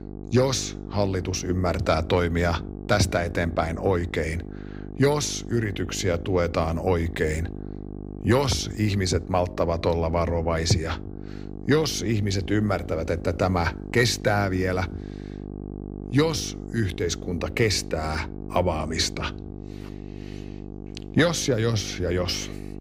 jos hallitus ymmärtää toimia tästä eteenpäin oikein, jos yrityksiä tuetaan oikein, jos ihmiset malttavat olla varovaisia jos ihmiset ymmärtävät, että tämä kestää vielä, jos yhteiskunta kestää avaamista. Jos ja jos ja jos.